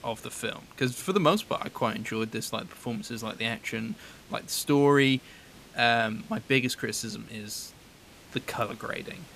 of the film because for the most part i quite enjoyed this like performances like the action like the story um my biggest criticism is the color grading